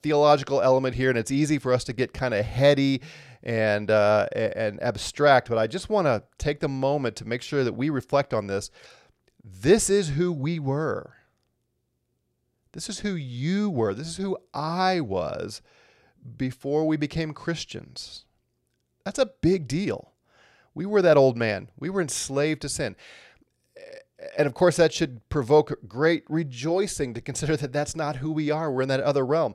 element here and it's easy for us to get kind of heady and, uh, and abstract. But I just want to take the moment to make sure that we reflect on this. This is who we were. This is who you were. This is who I was before we became Christians. That's a big deal. We were that old man. We were enslaved to sin. And of course, that should provoke great rejoicing to consider that that's not who we are. We're in that other realm.